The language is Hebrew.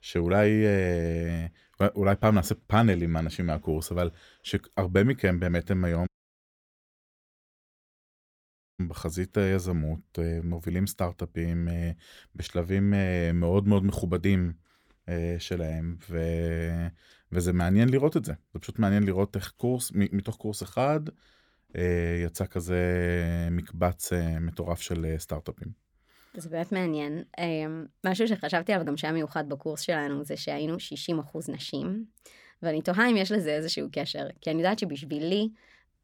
שאולי אולי פעם נעשה פאנל עם אנשים מהקורס אבל שהרבה מכם באמת הם היום בחזית היזמות מובילים סטארטאפים בשלבים מאוד מאוד מכובדים. שלהם וזה מעניין לראות את זה זה פשוט מעניין לראות איך קורס מתוך קורס אחד יצא כזה מקבץ מטורף של סטארטאפים. זה באמת מעניין משהו שחשבתי עליו גם שהיה מיוחד בקורס שלנו זה שהיינו 60% נשים ואני תוהה אם יש לזה איזשהו קשר כי אני יודעת שבשבילי.